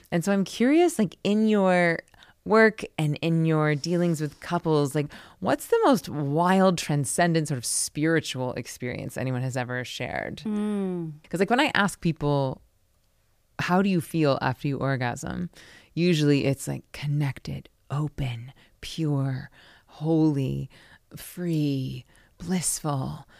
And so, I'm curious, like, in your work and in your dealings with couples, like, what's the most wild, transcendent, sort of spiritual experience anyone has ever shared? Because, mm. like, when I ask people, how do you feel after you orgasm? Usually it's like connected, open pure holy free blissful